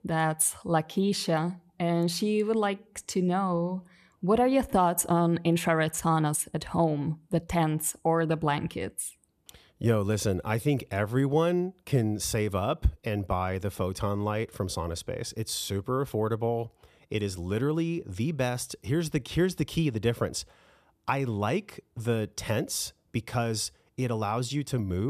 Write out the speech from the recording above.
That's Lakeisha. And she would like to know what are your thoughts on infrared saunas at home, the tents, or the blankets? Yo, listen, I think everyone can save up and buy the photon light from Sauna Space. It's super affordable. It is literally the best. Here's the here's the key, the difference. I like the tents because it allows you to